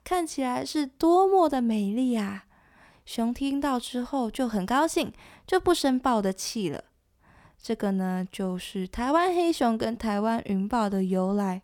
看起来是多么的美丽啊！熊听到之后就很高兴，就不生豹的气了。这个呢，就是台湾黑熊跟台湾云豹的由来